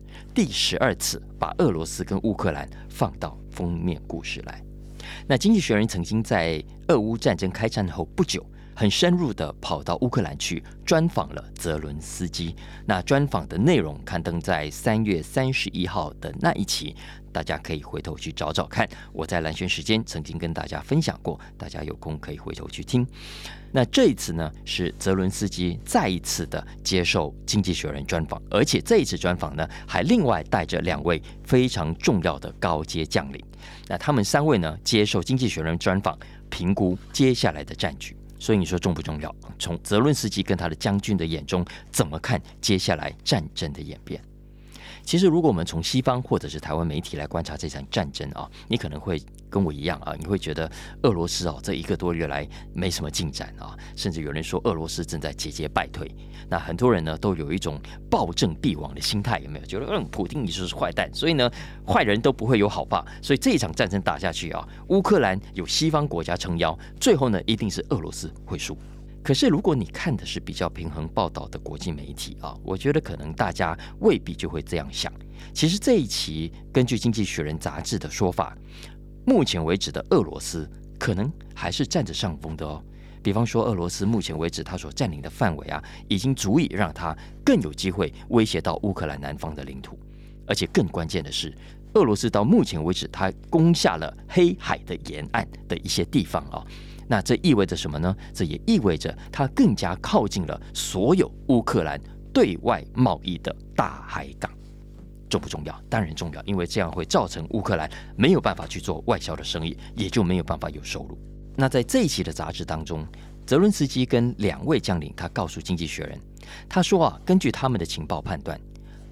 第十二次把俄罗斯跟乌克兰放到封面故事来。那《经济学人》曾经在俄乌战争开战后不久。很深入的跑到乌克兰去专访了泽伦斯基。那专访的内容刊登在三月三十一号的那一期，大家可以回头去找找看。我在蓝轩时间曾经跟大家分享过，大家有空可以回头去听。那这一次呢，是泽伦斯基再一次的接受《经济学人》专访，而且这一次专访呢，还另外带着两位非常重要的高阶将领。那他们三位呢，接受《经济学人》专访，评估接下来的战局。所以你说重不重要？从泽伦斯基跟他的将军的眼中怎么看接下来战争的演变？其实如果我们从西方或者是台湾媒体来观察这场战争啊，你可能会。跟我一样啊，你会觉得俄罗斯哦，这一个多月来没什么进展啊，甚至有人说俄罗斯正在节节败退。那很多人呢，都有一种暴政必亡的心态，有没有？觉得嗯，普京你说是坏蛋，所以呢，坏人都不会有好报，所以这一场战争打下去啊，乌克兰有西方国家撑腰，最后呢，一定是俄罗斯会输。可是如果你看的是比较平衡报道的国际媒体啊，我觉得可能大家未必就会这样想。其实这一期根据《经济学人》杂志的说法。目前为止的俄罗斯可能还是占着上风的哦。比方说，俄罗斯目前为止它所占领的范围啊，已经足以让它更有机会威胁到乌克兰南方的领土。而且更关键的是，俄罗斯到目前为止它攻下了黑海的沿岸的一些地方哦，那这意味着什么呢？这也意味着它更加靠近了所有乌克兰对外贸易的大海港。重不重要？当然重要，因为这样会造成乌克兰没有办法去做外销的生意，也就没有办法有收入。那在这一期的杂志当中，泽伦斯基跟两位将领，他告诉《经济学人》，他说啊，根据他们的情报判断